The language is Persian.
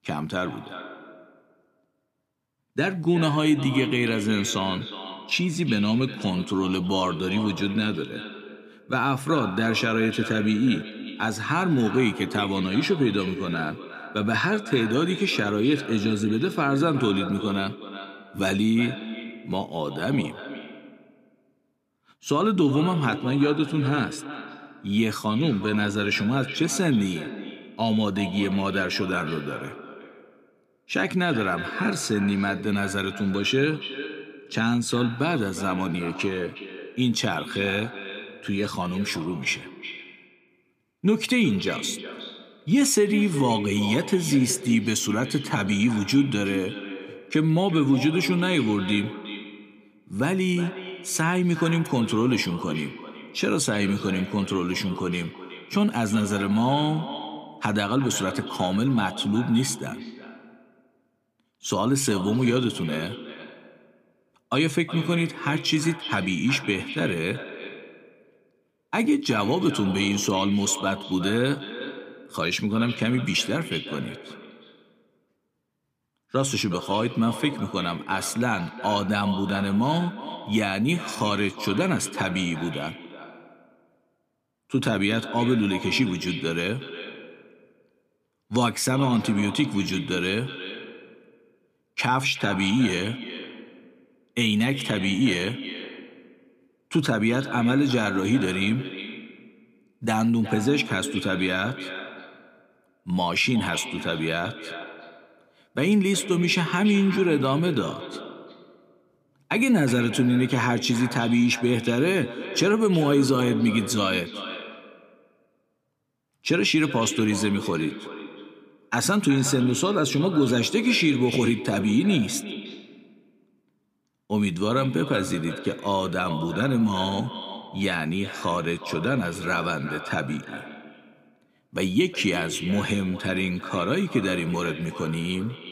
کمتر بوده. در گونه های دیگه غیر از انسان چیزی به نام کنترل بارداری وجود نداره و افراد در شرایط طبیعی از هر موقعی که تواناییشو پیدا میکنن و به هر تعدادی که شرایط اجازه بده فرزن تولید میکنن ولی ما آدمیم. سوال دومم حتما یادتون هست. یه خانوم به نظر شما از چه سنی آمادگی مادر شدن رو داره؟ شک ندارم هر سنی مد نظرتون باشه چند سال بعد از زمانیه که این چرخه توی خانم شروع میشه نکته اینجاست یه سری واقعیت زیستی به صورت طبیعی وجود داره که ما به وجودشون نیوردیم ولی سعی میکنیم کنترلشون کنیم چرا سعی میکنیم کنترلشون کنیم چون از نظر ما حداقل به صورت کامل مطلوب نیستن سوال سوم و یادتونه؟ آیا فکر میکنید هر چیزی طبیعیش بهتره؟ اگه جوابتون به این سوال مثبت بوده خواهش میکنم کمی بیشتر فکر کنید راستشو بخواید من فکر میکنم اصلا آدم بودن ما یعنی خارج شدن از طبیعی بودن تو طبیعت آب لوله‌کشی وجود داره؟ واکسن و آنتیبیوتیک وجود داره؟ کفش طبیعیه عینک طبیعیه تو طبیعت عمل جراحی داریم دندون پزشک هست تو طبیعت ماشین هست تو طبیعت و این لیست رو میشه همینجور ادامه داد اگه نظرتون اینه که هر چیزی طبیعیش بهتره چرا به موهای زاید میگید زاید؟ چرا شیر پاستوریزه میخورید؟ اصلا تو این سند و سال از شما گذشته که شیر بخورید طبیعی نیست امیدوارم بپذیرید که آدم بودن ما یعنی خارج شدن از روند طبیعی و یکی از مهمترین کارهایی که در این مورد میکنیم